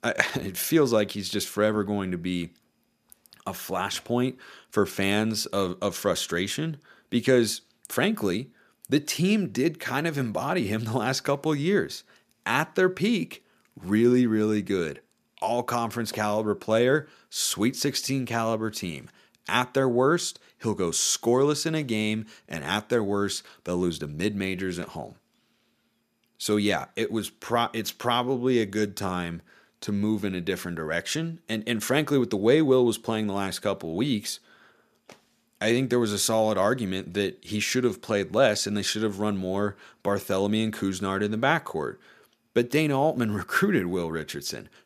it feels like he's just forever going to be a flashpoint for fans of, of frustration because, frankly, the team did kind of embody him the last couple of years at their peak really really good all conference caliber player sweet 16 caliber team at their worst he'll go scoreless in a game and at their worst they'll lose to mid majors at home so yeah it was pro- it's probably a good time to move in a different direction and, and frankly with the way will was playing the last couple weeks I think there was a solid argument that he should have played less and they should have run more Bartholomew and Kuznard in the backcourt. But Dana Altman recruited Will Richardson,